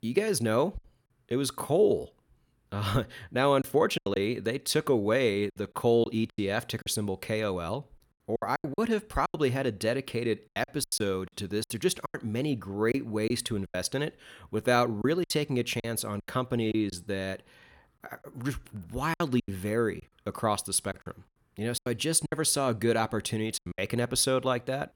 you guys know it was coal uh, now, unfortunately, they took away the coal ETF ticker symbol KOL, or I would have probably had a dedicated episode to this. There just aren't many great ways to invest in it without really taking a chance on companies that wildly vary across the spectrum. You know, so I just never saw a good opportunity to make an episode like that,